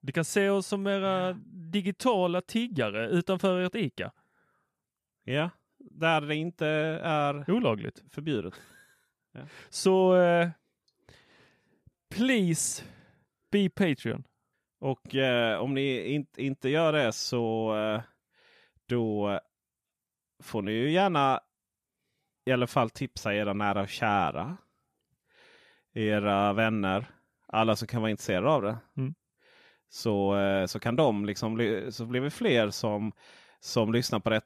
kan se oss som era ja. digitala tiggare utanför ert ICA. Ja, yeah. där det inte är olagligt. Förbjudet. ja. Så uh, Please be Patreon. Och eh, om ni inte inte gör det så eh, då får ni ju gärna i alla fall tipsa era nära och kära. Era vänner. Alla som kan vara intresserade av det. Mm. Så, eh, så kan de liksom så vi fler som som lyssnar på